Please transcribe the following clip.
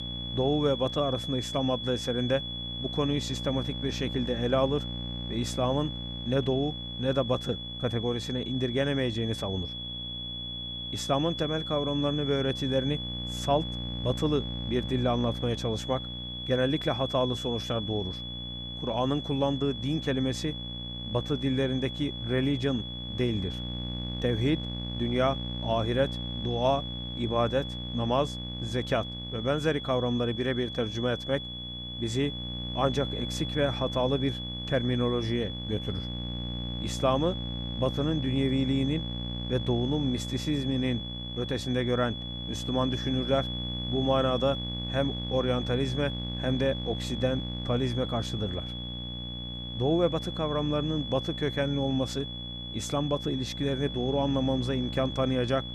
Doğu ve Batı arasında İslam adlı eserinde bu konuyu sistematik bir şekilde ele alır ve İslam'ın ne doğu ne de batı kategorisine indirgenemeyeceğini savunur. İslam'ın temel kavramlarını ve öğretilerini salt batılı bir dille anlatmaya çalışmak genellikle hatalı sonuçlar doğurur. Kur'an'ın kullandığı din kelimesi batı dillerindeki religion değildir. Tevhid, dünya, ahiret, dua, ibadet, namaz, zekat ve benzeri kavramları birebir tercüme etmek bizi ancak eksik ve hatalı bir terminolojiye götürür. İslam'ı batının dünyeviliğinin ve doğunun mistisizminin ötesinde gören Müslüman düşünürler bu manada hem oryantalizme hem de oksidentalizme karşıdırlar. Doğu ve batı kavramlarının batı kökenli olması İslam-batı ilişkilerini doğru anlamamıza imkan tanıyacak